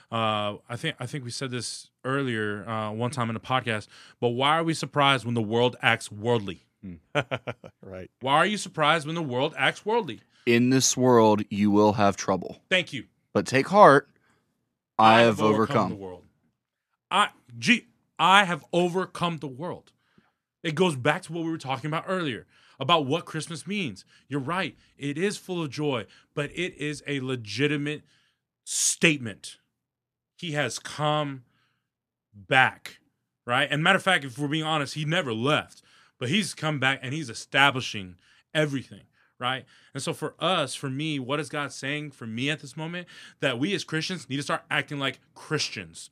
I, think, I think we said this earlier uh, one time in the podcast, but why are we surprised when the world acts worldly? Mm. right. Why are you surprised when the world acts worldly? In this world, you will have trouble. Thank you. But take heart I, I have, have overcome. overcome the world. I, gee, I have overcome the world. It goes back to what we were talking about earlier. About what Christmas means. You're right, it is full of joy, but it is a legitimate statement. He has come back, right? And, matter of fact, if we're being honest, he never left, but he's come back and he's establishing everything, right? And so, for us, for me, what is God saying for me at this moment? That we as Christians need to start acting like Christians